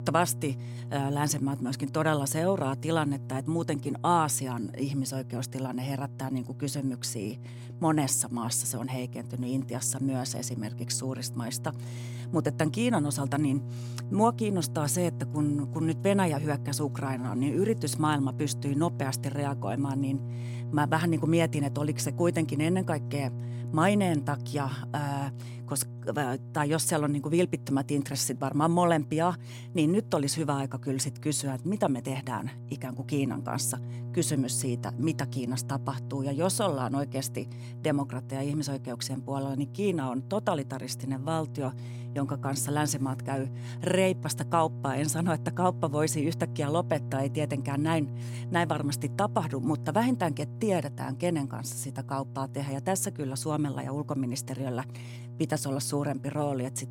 länsimaat myöskin todella seuraa tilannetta, että muutenkin Aasian ihmisoikeustilanne herättää niin kuin kysymyksiä monessa maassa. Se on heikentynyt Intiassa myös esimerkiksi suurista maista, mutta Kiinan osalta, niin mua kiinnostaa se, että kun, kun nyt Venäjä hyökkäsi Ukrainaan, niin yritysmaailma pystyy nopeasti reagoimaan. Niin mä vähän niin kuin mietin, että oliko se kuitenkin ennen kaikkea maineen takia, ää, koska, tai jos siellä on niin kuin vilpittömät intressit varmaan molempia, niin nyt olisi hyvä aika kyllä sit kysyä, että mitä me tehdään ikään kuin Kiinan kanssa. Kysymys siitä, mitä Kiinassa tapahtuu. Ja jos ollaan oikeasti demokratia- ja ihmisoikeuksien puolella, niin Kiina on totalitaristinen valtio, jonka kanssa länsimaat käy reippästä kauppaa. En sano, että kauppa voisi yhtäkkiä lopettaa, ei tietenkään näin, näin varmasti tapahdu, mutta vähintäänkin tiedetään, kenen kanssa sitä kauppaa tehdään. Tässä kyllä Suomella ja ulkoministeriöllä pitäisi olla suurempi rooli, että,